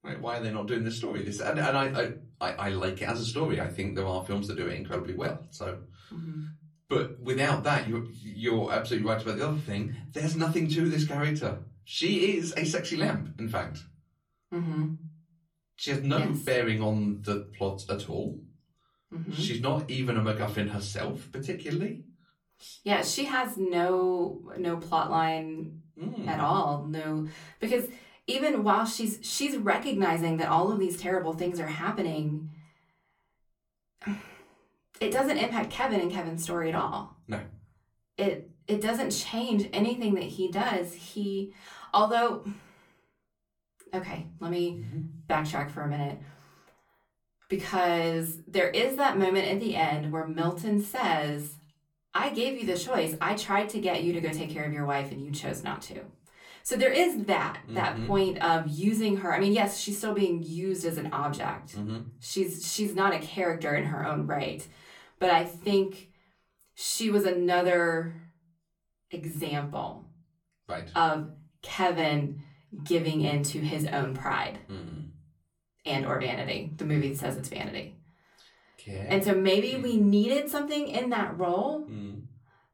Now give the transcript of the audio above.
right. Why are they not doing this story? This and and I I I, I like it as a story. I think there are films that do it incredibly well. So. Mm-hmm. But without that, you're you're absolutely right about the other thing. There's nothing to this character. She is a sexy lamp, in fact. Mm-hmm. She has no yes. bearing on the plot at all. Mm-hmm. She's not even a MacGuffin herself, particularly. Yeah, she has no no plot line mm. at all. No, because even while she's she's recognizing that all of these terrible things are happening. It doesn't impact Kevin and Kevin's story at all. No. It, it doesn't change anything that he does. He, although, okay, let me mm-hmm. backtrack for a minute because there is that moment at the end where Milton says, I gave you the choice. I tried to get you to go take care of your wife and you chose not to. So, there is that that mm-hmm. point of using her. I mean, yes, she's still being used as an object mm-hmm. she's she's not a character in her own right, but I think she was another example right. of Kevin giving in to his own pride mm. and or vanity. The movie mm. says it's vanity, okay. and so maybe we needed something in that role, mm.